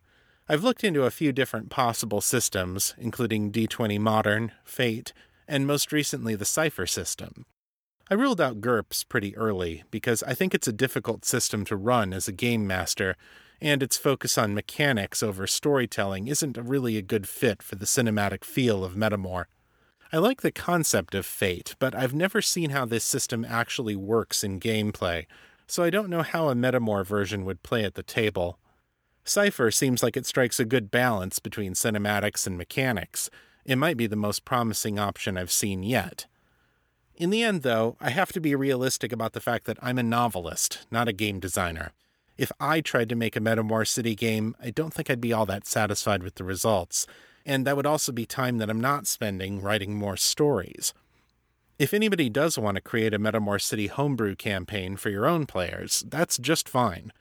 I've looked into a few different possible systems, including D20 Modern, Fate, and most recently the Cypher system. I ruled out Gurps pretty early because I think it's a difficult system to run as a game master and its focus on mechanics over storytelling isn't really a good fit for the cinematic feel of Metamore. I like the concept of fate, but I've never seen how this system actually works in gameplay, so I don't know how a Metamore version would play at the table. Cypher seems like it strikes a good balance between cinematics and mechanics. It might be the most promising option I've seen yet. In the end though, I have to be realistic about the fact that I'm a novelist, not a game designer. If I tried to make a Metamorph City game, I don't think I'd be all that satisfied with the results, and that would also be time that I'm not spending writing more stories. If anybody does want to create a Metamore City homebrew campaign for your own players, that's just fine.